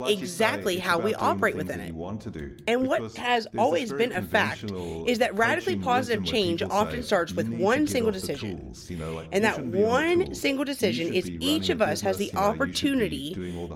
exactly how we operate within it and what has always been a fact is that radically positive change often starts with one single decision and that one single decision is each of us has the opportunity